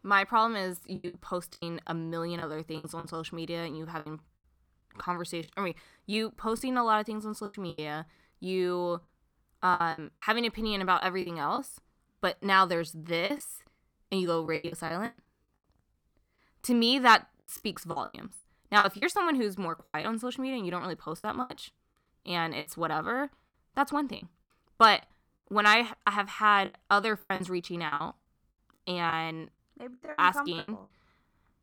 my problem is you posting a million other things on social media and you having conversation i mean you posting a lot of things on social media you um, having an opinion about everything else, but now there's this, and you go radio silent to me that speaks volumes. Now, if you're someone who's more quiet on social media and you don't really post that much and it's whatever, that's one thing. But when I, I have had other friends reaching out and maybe they're asking,